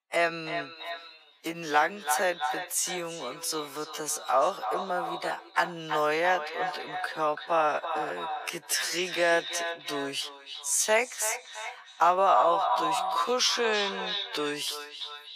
ähm, in Langzeitbeziehungen und so wird das auch immer wieder erneuert und im Körper äh, getriggert durch Sex, aber auch durch mhm. Kuscheln, durch